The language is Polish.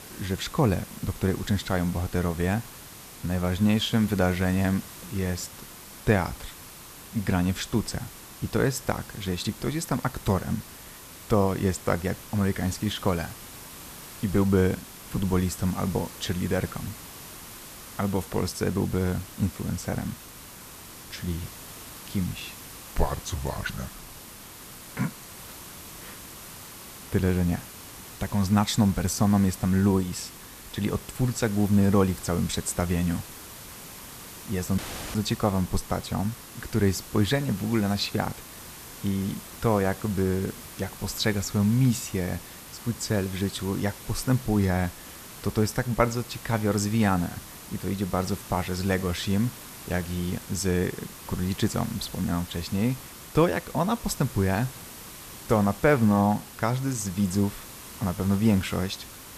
że w szkole, do której uczęszczają bohaterowie, najważniejszym wydarzeniem jest teatr i granie w sztuce. I to jest tak, że jeśli ktoś jest tam aktorem, to jest tak jak w amerykańskiej szkole i byłby futbolistą albo liderką. Albo w Polsce byłby influencerem czyli kimś bardzo ważnym. Tyle, że nie. Taką znaczną personą jest tam Louis, czyli odtwórca głównej roli w całym przedstawieniu. Jest on bardzo ciekawą postacią, której spojrzenie w ogóle na świat i to jakby jak postrzega swoją misję, swój cel w życiu, jak postępuje, to to jest tak bardzo ciekawie rozwijane i to idzie bardzo w parze z Legosim, jak i z króliczycą wspomnianą wcześniej, to jak ona postępuje, to na pewno każdy z widzów, a na pewno większość,